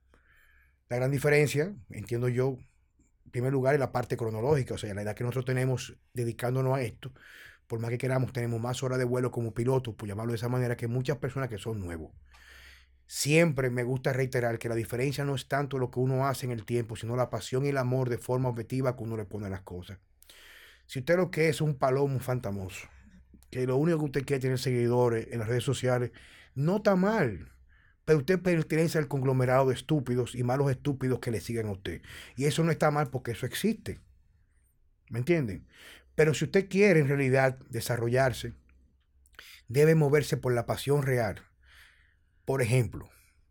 La gran diferencia, entiendo yo, en primer lugar, es la parte cronológica, o sea, la edad que nosotros tenemos dedicándonos a esto. Por más que queramos, tenemos más horas de vuelo como pilotos, por llamarlo de esa manera, que muchas personas que son nuevos. Siempre me gusta reiterar que la diferencia no es tanto lo que uno hace en el tiempo, sino la pasión y el amor de forma objetiva que uno le pone a las cosas. Si usted lo que es un palomo fantasmoso, que lo único que usted quiere es tener seguidores en las redes sociales, no está mal. Pero usted pertenece al conglomerado de estúpidos y malos estúpidos que le siguen a usted. Y eso no está mal porque eso existe. ¿Me entienden? Pero si usted quiere en realidad desarrollarse, debe moverse por la pasión real. Por ejemplo,